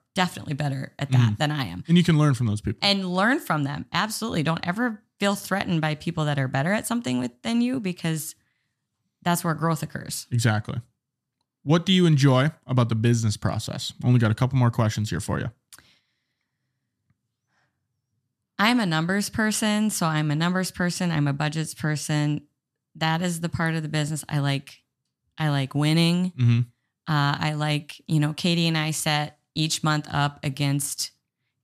definitely better at that mm. than I am." And you can learn from those people. And learn from them. Absolutely don't ever feel threatened by people that are better at something with, than you because that's where growth occurs. Exactly. What do you enjoy about the business process? Only got a couple more questions here for you. I'm a numbers person. So I'm a numbers person. I'm a budgets person. That is the part of the business I like. I like winning. Mm-hmm. Uh, I like, you know, Katie and I set each month up against